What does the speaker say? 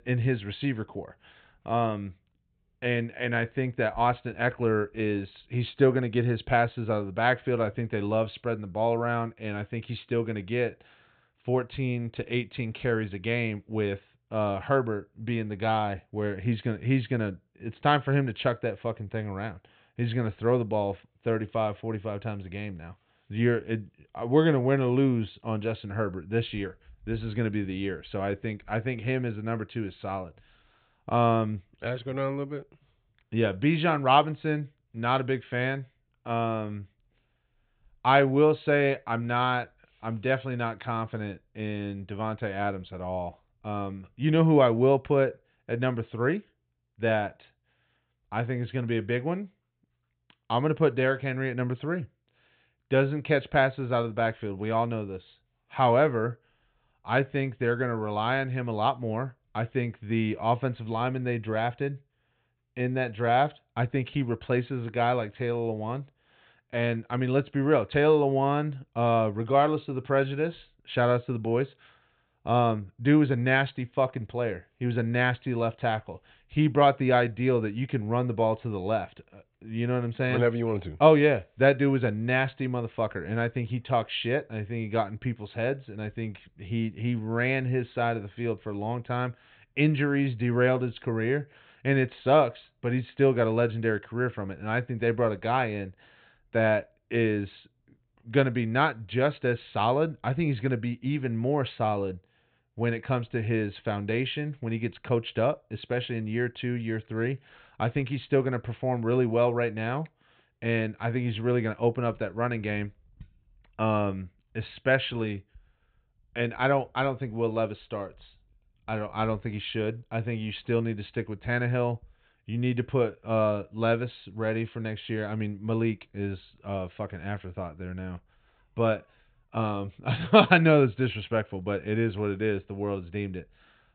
in his receiver core um and and i think that austin eckler is he's still going to get his passes out of the backfield i think they love spreading the ball around and i think he's still going to get 14 to 18 carries a game with uh herbert being the guy where he's gonna he's gonna it's time for him to chuck that fucking thing around he's gonna throw the ball 35 45 times a game now You're, it, we're going to win or lose on justin herbert this year this is going to be the year. So I think I think him as the number 2 is solid. Um, That's going on a little bit. Yeah, Bijan Robinson, not a big fan. Um I will say I'm not I'm definitely not confident in Devontae Adams at all. Um you know who I will put at number 3 that I think is going to be a big one? I'm going to put Derrick Henry at number 3. Doesn't catch passes out of the backfield. We all know this. However, I think they're going to rely on him a lot more. I think the offensive lineman they drafted in that draft. I think he replaces a guy like Taylor Lewan, and I mean, let's be real, Taylor Lewan. Uh, regardless of the prejudice, shout outs to the boys. Um, dude was a nasty fucking player. He was a nasty left tackle. He brought the ideal that you can run the ball to the left. You know what I'm saying? Whenever you want to. Oh, yeah. That dude was a nasty motherfucker. And I think he talked shit. I think he got in people's heads. And I think he he ran his side of the field for a long time. Injuries derailed his career. And it sucks. But he's still got a legendary career from it. And I think they brought a guy in that is gonna be not just as solid. I think he's gonna be even more solid. When it comes to his foundation, when he gets coached up, especially in year two, year three, I think he's still going to perform really well right now, and I think he's really going to open up that running game, um, especially. And I don't, I don't think Will Levis starts. I don't, I don't think he should. I think you still need to stick with Tannehill. You need to put uh Levis ready for next year. I mean, Malik is a uh, fucking afterthought there now, but. Um, I know that's disrespectful, but it is what it is. The world has deemed it.